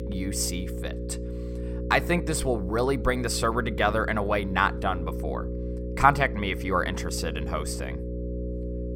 you see fit i think this will really bring the server together in a way not done before contact me if you are interested in hosting